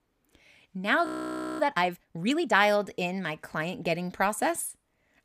Now that I've really dialed in my client getting process,